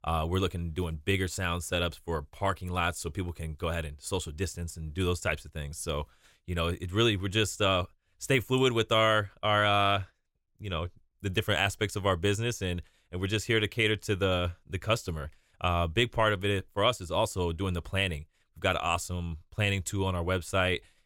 Uh, we're looking at doing bigger sound setups for parking lots, so people can go ahead and social distance and do those types of things. So, you know, it really we're just uh, stay fluid with our our uh, you know the different aspects of our business, and and we're just here to cater to the the customer. A uh, big part of it for us is also doing the planning. We've got an awesome planning tool on our website,